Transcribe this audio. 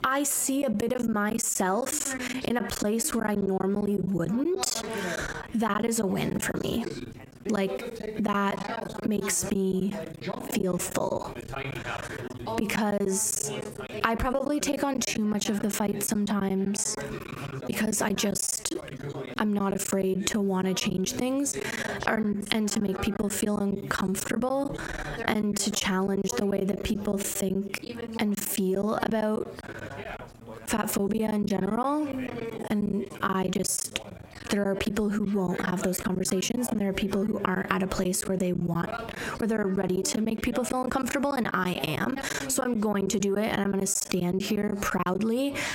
I see a bit of myself in a place where I normally wouldn't, that is a win for me. Like that makes me feel full because i probably take on too much of the fight sometimes because i just i'm not afraid to want to change things and and to make people feel uncomfortable and to challenge the way that people think and feel about fat phobia in general and i just There are people who won't have those conversations, and there are people who aren't at a place where they want, where they're ready to make people feel uncomfortable. And I am. So I'm going to do it. And I'm gonna stand here proudly